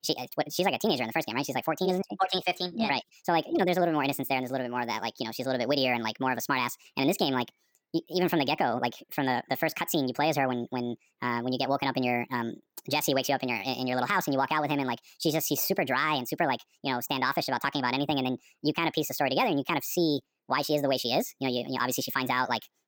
she uh, what she's like a teenager in the first game right she's like 14 14 isn't she? 15 yeah right so like you know there's a little bit more innocence there and there's a little bit more of that like you know she's a little bit wittier and like more of a smart ass and in this game like you, even from the gecko like from the the first cutscene, you play as her when when uh when you get woken up in your um Jesse wakes you up in your in, in your little house and you walk out with him and like she's just she's super dry and super like you know, standoffish about talking about anything, and then you kind of piece the story together, and you kind of see why she is the way she is. You know, you, you know, obviously she finds out, like